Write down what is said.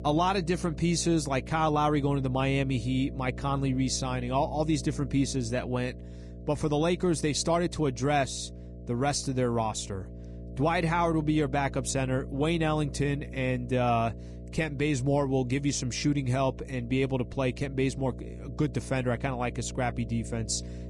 a lot of different pieces like Kyle Lowry going to the Miami Heat, Mike Conley re signing, all, all these different pieces that went. But for the Lakers, they started to address the rest of their roster. Dwight Howard will be your backup center, Wayne Ellington and. Uh, Kent Bazemore will give you some shooting help and be able to play. Kent Bazemore, a good defender. I kind of like a scrappy defense.